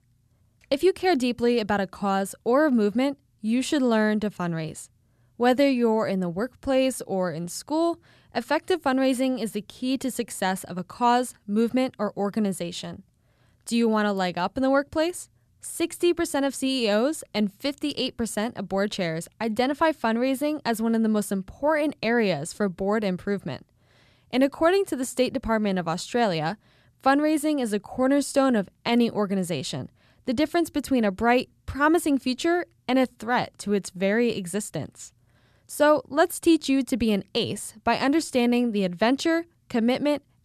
if you care deeply about a cause or a movement you should learn to fundraise whether you're in the workplace or in school effective fundraising is the key to success of a cause movement or organization do you want to leg up in the workplace 60% of ceos and 58% of board chairs identify fundraising as one of the most important areas for board improvement and according to the state department of australia Fundraising is a cornerstone of any organization, the difference between a bright, promising future and a threat to its very existence. So, let's teach you to be an ACE by understanding the adventure, commitment,